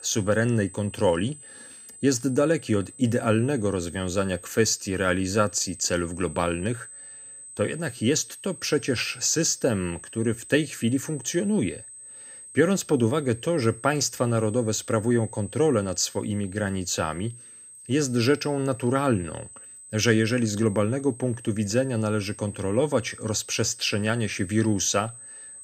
suwerennej kontroli, jest daleki od idealnego rozwiązania kwestii realizacji celów globalnych, to jednak jest to przecież system, który w tej chwili funkcjonuje. Biorąc pod uwagę to, że państwa narodowe sprawują kontrolę nad swoimi granicami, jest rzeczą naturalną, że jeżeli z globalnego punktu widzenia należy kontrolować rozprzestrzenianie się wirusa,